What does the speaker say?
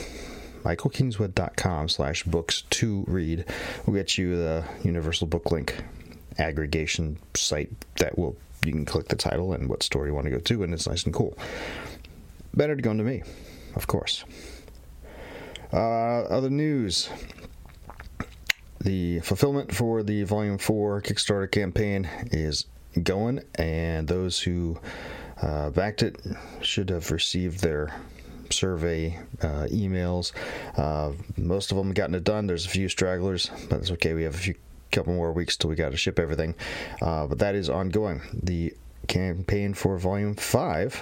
MichaelKingswood.com slash books to read will get you the universal book link aggregation site that will you can click the title and what store you want to go to and it's nice and cool. Better to come to me, of course. Uh, other news the fulfillment for the Volume Four Kickstarter campaign is going, and those who uh, backed it should have received their survey uh, emails. Uh, most of them have gotten it done. There's a few stragglers, but that's okay. We have a few, couple more weeks till we got to ship everything. Uh, but that is ongoing. The campaign for Volume Five